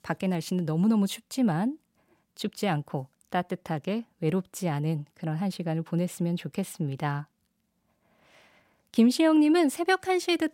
밖에 날씨는 너무너무 춥지만 춥지 않고 따뜻하게 외롭지 않은 그런 한 시간을 보냈으면 좋겠습니다. 김시영님은 새벽 1시에